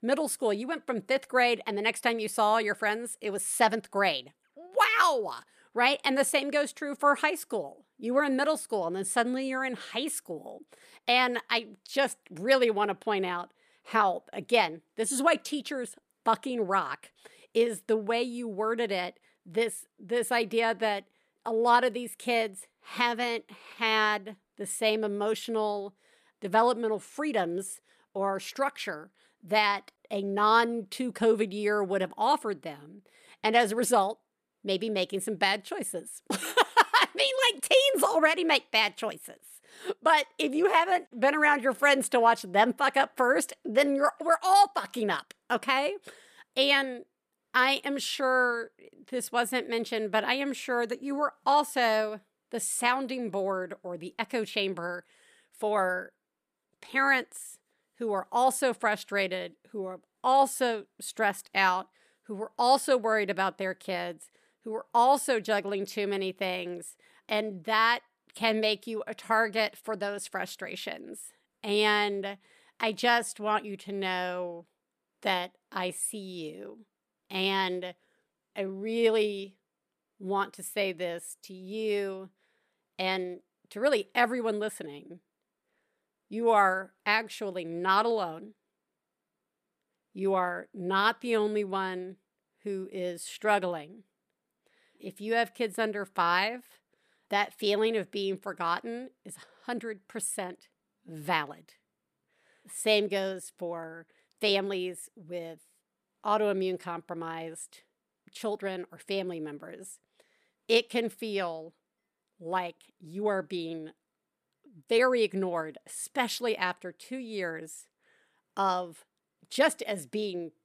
middle school you went from fifth grade and the next time you saw your friends it was seventh grade wow right and the same goes true for high school you were in middle school and then suddenly you're in high school and i just really want to point out how again this is why teachers fucking rock is the way you worded it this this idea that a lot of these kids haven't had the same emotional developmental freedoms or structure that a non-2 covid year would have offered them and as a result Maybe making some bad choices. I mean, like teens already make bad choices. But if you haven't been around your friends to watch them fuck up first, then you're, we're all fucking up, okay? And I am sure this wasn't mentioned, but I am sure that you were also the sounding board or the echo chamber for parents who are also frustrated, who are also stressed out, who were also worried about their kids. Who are also juggling too many things. And that can make you a target for those frustrations. And I just want you to know that I see you. And I really want to say this to you and to really everyone listening you are actually not alone, you are not the only one who is struggling. If you have kids under five, that feeling of being forgotten is 100% valid. Same goes for families with autoimmune compromised children or family members. It can feel like you are being very ignored, especially after two years of just as being